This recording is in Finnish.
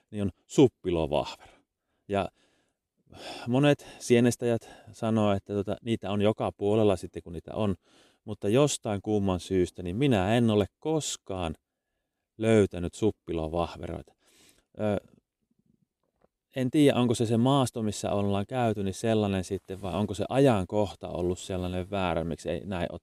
niin on suppilovahver. Ja monet sienestäjät sanoo, että niitä on joka puolella sitten, kun niitä on, mutta jostain kumman syystä, niin minä en ole koskaan löytänyt suppilovahveroita. En tiedä, onko se, se maasto, missä ollaan käyty, niin sellainen sitten, vai onko se ajankohta ollut sellainen väärä, miksi ei näin ei